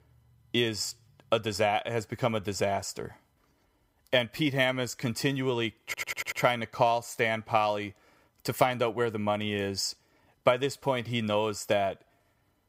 is a disaster has become a disaster and pete ham is continually trying to call stan polly to find out where the money is by this point he knows that